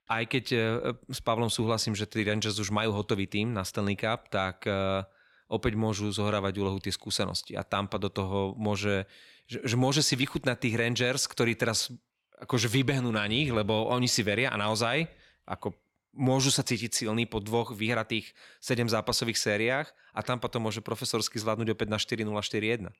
Aj keď e, s Pavlom súhlasím, že tí Rangers už majú hotový tým na Stanley Cup, tak e, opäť môžu zohrávať úlohu tie skúsenosti a Tampa do toho môže, že, že môže si vychutnať tých Rangers, ktorí teraz akože vybehnú na nich, lebo oni si veria a naozaj, ako môžu sa cítiť silní po dvoch vyhratých sedem zápasových sériách a tam potom môže profesorsky zvládnuť opäť na 4 0 4 1.